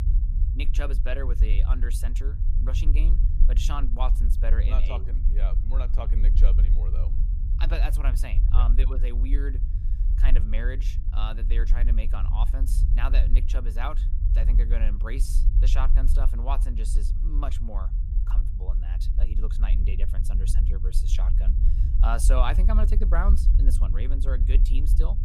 Nick Chubb is better with a under center rushing game, but Deshaun Watson's better in talking, a, Yeah, We're not talking Nick Chubb anymore, though. I, but that's what I'm saying. Yeah. Um, It was a weird... Kind of marriage uh, that they are trying to make on offense. Now that Nick Chubb is out, I think they're going to embrace the shotgun stuff. And Watson just is much more comfortable in that. Uh, he looks night and day difference under center versus shotgun. Uh, so I think I'm going to take the Browns in this one. Ravens are a good team still,